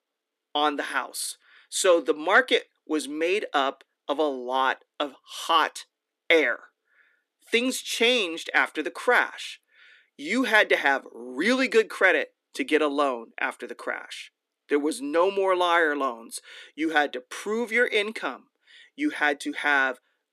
on the house so the market was made up of a lot of hot air. Things changed after the crash. You had to have really good credit to get a loan after the crash. There was no more liar loans. You had to prove your income. You had to have